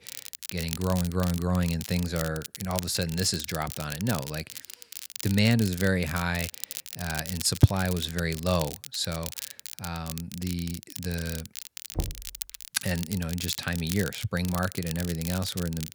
getting growing, growing, growing, and things are. And all of a sudden, this has dropped on it. No, like demand is very high. Uh, and supply was very low, so um, the the and you know in just time of year, spring market and everything else, we're in the